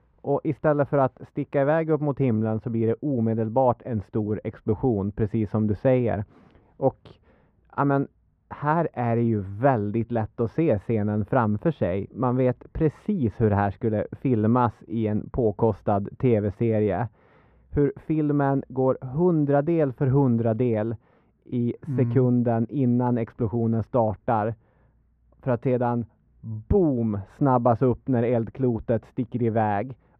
Och istället för att sticka iväg upp mot himlen så blir det omedelbart en stor explosion, precis som du säger. Och... Amen, här är det ju väldigt lätt att se scenen framför sig. Man vet precis hur det här skulle filmas i en påkostad TV-serie. Hur filmen går hundradel för hundradel i sekunden mm. innan explosionen startar. För att sedan boom snabbas upp när eldklotet sticker iväg.